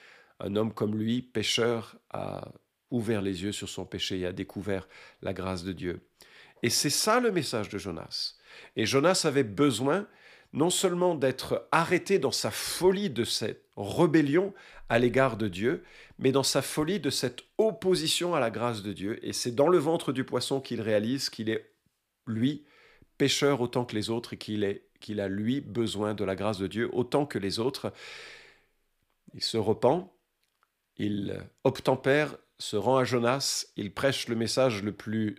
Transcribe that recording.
Un homme comme lui, pécheur, a ouvert les yeux sur son péché et a découvert la grâce de Dieu. Et c'est ça le message de Jonas. Et Jonas avait besoin non seulement d'être arrêté dans sa folie de cette rébellion à l'égard de Dieu, mais dans sa folie de cette opposition à la grâce de Dieu. Et c'est dans le ventre du poisson qu'il réalise qu'il est lui pécheur autant que les autres et qu'il, est, qu'il a lui besoin de la grâce de Dieu autant que les autres. Il se repent, il obtempère, se rend à Jonas, il prêche le message le plus